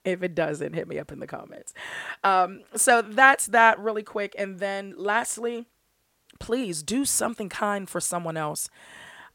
if it doesn't, hit me up in the comments. Um, so that's that really quick. And then lastly, please do something kind for someone else.